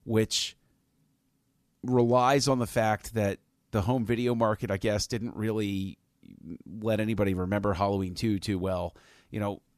which relies on the fact that the home video market, I guess, didn't really let anybody remember Halloween two too well. You know,